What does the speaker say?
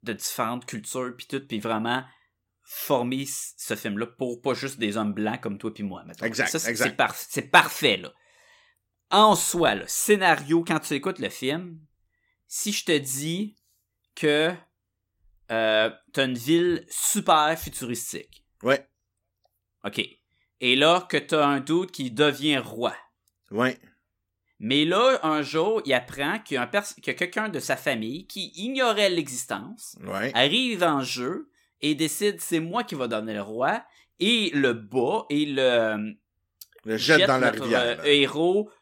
de différentes cultures puis tout. Puis vraiment former ce film-là pour pas juste des hommes blancs comme toi puis moi. Exact, ça, c'est, exact. C'est par, C'est parfait là. En soi, le scénario, quand tu écoutes le film, si je te dis que euh, t'as une ville super futuristique. Ouais. Ok. Et là, que t'as un doute qui devient roi. Ouais. Mais là, un jour, il apprend que pers- quelqu'un de sa famille qui ignorait l'existence ouais. arrive en jeu et décide c'est moi qui va donner le roi et le beau et le. le jet jette dans la rivière. Euh,